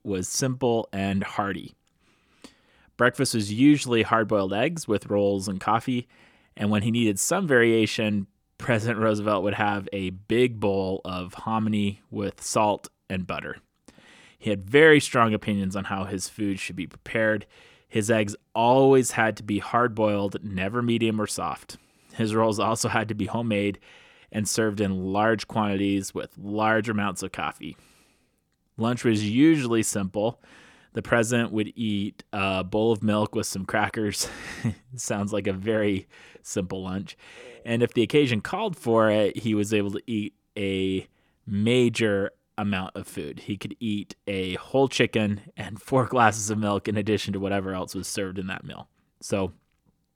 was simple and hearty. Breakfast was usually hard boiled eggs with rolls and coffee, and when he needed some variation, President Roosevelt would have a big bowl of hominy with salt and butter. He had very strong opinions on how his food should be prepared. His eggs always had to be hard boiled, never medium or soft. His rolls also had to be homemade. And served in large quantities with large amounts of coffee. Lunch was usually simple. The president would eat a bowl of milk with some crackers. Sounds like a very simple lunch. And if the occasion called for it, he was able to eat a major amount of food. He could eat a whole chicken and four glasses of milk in addition to whatever else was served in that meal. So